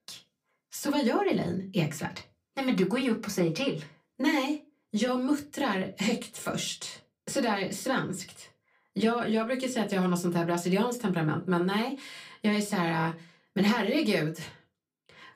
Så vad gör Elaine Eksvärd? Nej men du går ju upp och säger till. Nej, jag muttrar högt först. Sådär svenskt. Jag, jag brukar säga att jag har något sånt här brasilianskt temperament, men nej. Jag är så här, men herregud.